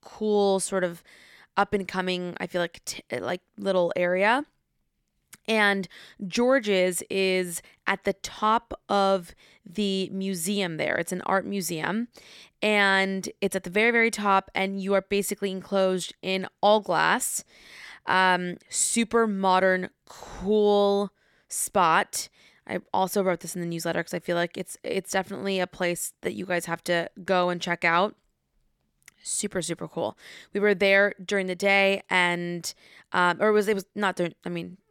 cool sort of up and coming, I feel like t- like little area. And George's is at the top of the museum there. It's an art museum and it's at the very very top and you are basically enclosed in all glass. Um, super modern cool spot i also wrote this in the newsletter because i feel like it's it's definitely a place that you guys have to go and check out super super cool we were there during the day and um, or it was it was not during i mean